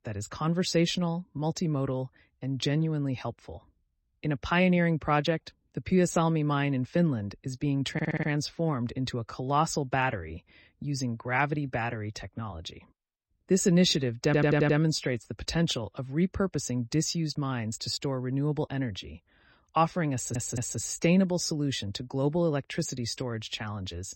that is conversational, multimodal, and genuinely helpful. In a pioneering project, the Puyasalmi mine in Finland is being transformed into a colossal battery using gravity battery technology. This initiative demonstrates the potential of repurposing disused mines to store renewable energy. Offering a sustainable solution to global electricity storage challenges